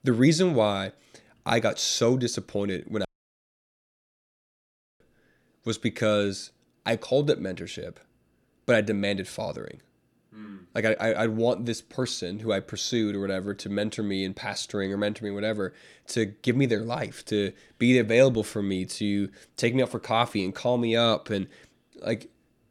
the reason why i got so disappointed when was because i called it mentorship but i demanded fathering like i I want this person who i pursued or whatever to mentor me in pastoring or mentor me or whatever to give me their life to be available for me to take me out for coffee and call me up and like